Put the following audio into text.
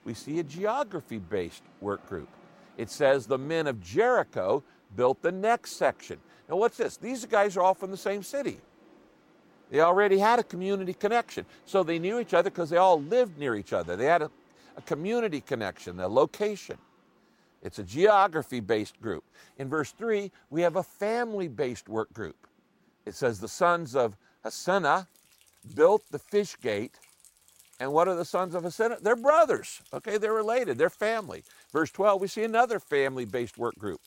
we see a geography-based work group. It says, "The men of Jericho built the next section." Now what's this? These guys are all from the same city. They already had a community connection. So they knew each other because they all lived near each other. They had a, a community connection, a location. It's a geography based group. In verse 3, we have a family based work group. It says the sons of Asenna built the fish gate. And what are the sons of Asenna? They're brothers. Okay, they're related, they're family. Verse 12, we see another family based work group